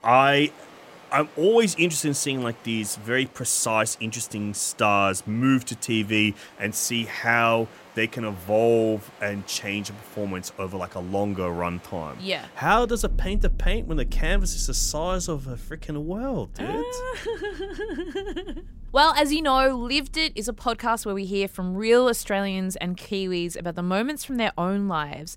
i i'm always interested in seeing like these very precise interesting stars move to tv and see how they can evolve and change a performance over like a longer run time yeah how does a painter paint when the canvas is the size of a freaking world dude uh. Well, as you know, Lived It is a podcast where we hear from real Australians and Kiwis about the moments from their own lives